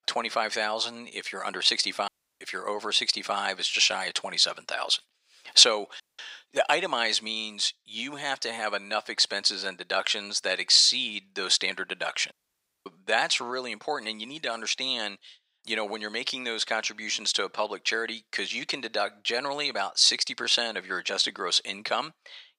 25,000 if you're under 65. If you're over 65, it's just shy of 27,000. So, the itemized means you have to have enough expenses and deductions that exceed those standard deductions. that's really important and you need to understand, you know, when you're making those contributions to a public charity cuz you can deduct generally about 60% of your adjusted gross income,